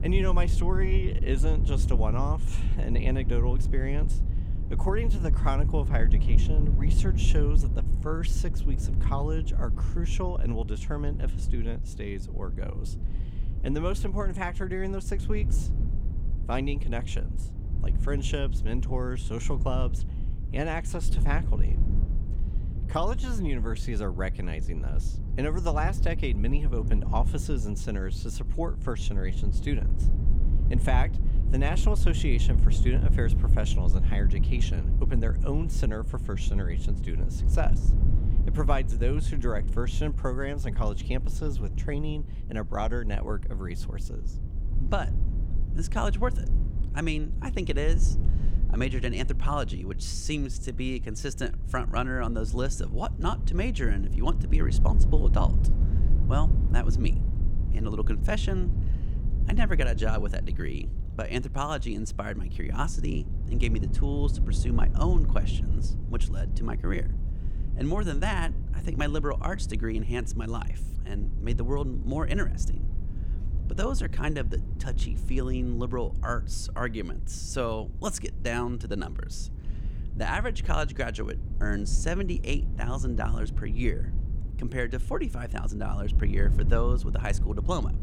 and you know, my story isn't just a one off, an anecdotal experience. According to the Chronicle of Higher Education, research shows that the first six weeks of college are crucial and will determine if a student stays or goes. And the most important factor during those six weeks finding connections like friendships, mentors, social clubs, and access to faculty. Colleges and universities are recognizing this. And over the last decade, many have opened offices and centers to support first-generation students. In fact, the National Association for Student Affairs Professionals in Higher Education opened their own center for first-generation student success. It provides those who direct first-gen programs on college campuses with training and a broader network of resources. But is college worth it? I mean, I think it is. I majored in anthropology, which seems to be a consistent front runner on those lists of what not to major in if you want to be a responsible adult. Well, that was me. And a little confession I never got a job with that degree, but anthropology inspired my curiosity and gave me the tools to pursue my own questions, which led to my career. And more than that, I think my liberal arts degree enhanced my life and made the world more interesting. But those are kind of the touchy feeling liberal arts arguments. So let's get down to the numbers. The average college graduate earns $78,000 per year, compared to $45,000 per year for those with a high school diploma.